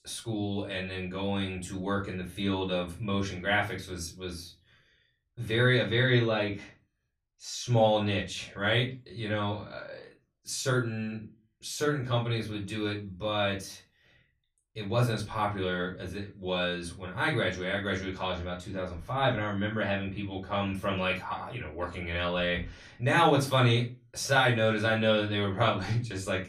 school, and then going to work in the field of motion graphics was was very a very like small niche, right? You know, certain certain companies would do it, but it wasn't as popular as it was when I graduated. I graduated college in about two thousand five, and I remember having people come from like you know working in LA. Now, what's funny? Side note is I know that they were probably just like,